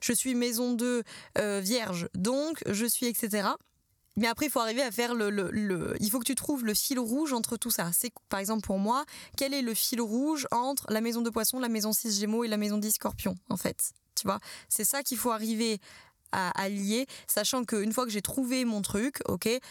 je suis maison de euh, vierge, donc, je suis, etc. Mais après, il faut arriver à faire le, le, le... Il faut que tu trouves le fil rouge entre tout ça. C'est, par exemple, pour moi, quel est le fil rouge entre la maison de poisson, la maison 6 gémeaux et la maison 10 scorpions, en fait Tu vois, c'est ça qu'il faut arriver à, à lier, sachant que une fois que j'ai trouvé mon truc, ok,